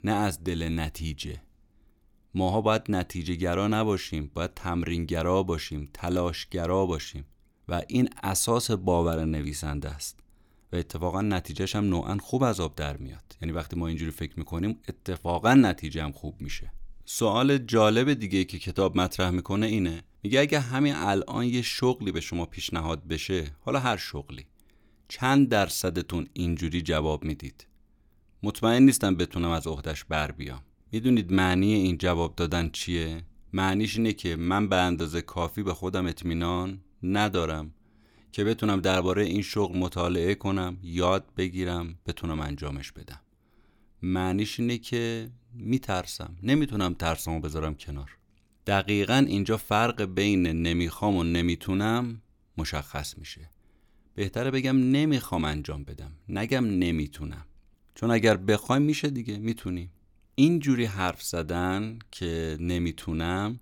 نه از دل نتیجه ماها باید نتیجه گرا نباشیم باید تمرین گرا باشیم تلاش گرا باشیم و این اساس باور نویسنده است و اتفاقا نتیجه هم نوعا خوب از آب در میاد یعنی وقتی ما اینجوری فکر میکنیم اتفاقا نتیجه هم خوب میشه سوال جالب دیگه که کتاب مطرح میکنه اینه میگه اگه همین الان یه شغلی به شما پیشنهاد بشه حالا هر شغلی چند درصدتون اینجوری جواب میدید؟ مطمئن نیستم بتونم از اختش بر بیام میدونید معنی این جواب دادن چیه؟ معنیش اینه که من به اندازه کافی به خودم اطمینان ندارم که بتونم درباره این شغل مطالعه کنم یاد بگیرم بتونم انجامش بدم معنیش اینه که میترسم نمیتونم ترسم و بذارم کنار دقیقا اینجا فرق بین نمیخوام و نمیتونم مشخص میشه بهتره بگم نمیخوام انجام بدم نگم نمیتونم چون اگر بخوایم میشه دیگه میتونیم اینجوری حرف زدن که نمیتونم